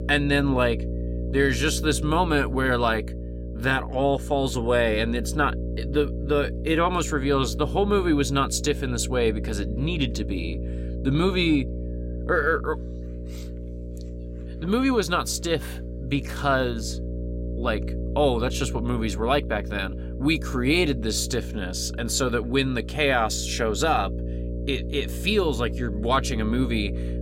and then like, there's just this moment where like that all falls away, and it's not the the it almost reveals the whole movie was not stiff in this way because it needed to be. The movie, or, or, or the movie was not stiff because, like, oh, that's just what movies were like back then. We created this stiffness, and so that when the chaos shows up. It, it feels like you're watching a movie